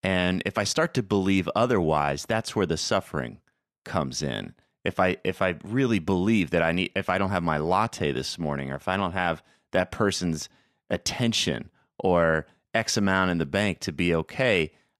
And if I start to believe otherwise, that's where the suffering comes in. If I if I really believe that I need if I don't have my latte this morning, or if I don't have that person's attention or X amount in the bank to be okay,